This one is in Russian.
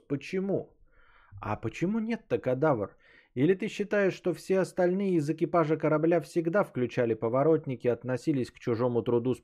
почему? А почему нет-то кадавр? Или ты считаешь, что все остальные из экипажа корабля всегда включали поворотники, относились к чужому труду с